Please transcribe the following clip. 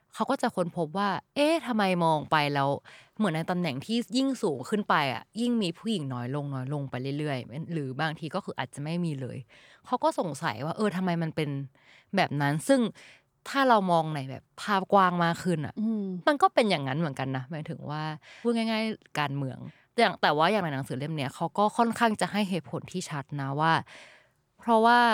เขาก็จะค้นพบว่าเอ๊ะทำไมมองไปแล้วเหมือนในตำแหน่งที่ยิ่งสูงขึ้นไปอะยิ่งมีผู้หญิงน้อยลงน้อยลงไปเรื่อยๆหรือบางทีก็คืออาจจะไม่มีเลยเขาก็สงสัยว่าเออทำไมมันเป็นแบบนั้นซึ่งถ้าเรามองในแบบภาพกว้างมาคืนอ่ะ mm. มันก็เป็นอย่างนั้นเหมือนกันนะหมายถึงว่าพูดง่ายๆการเมืองแ,แต่ว่าอย่างในหนังสือเล่มเนี้ยเขาก็ค่อนข้างจะให้เหตุผลที่ชัดนะว่าเพราะว่า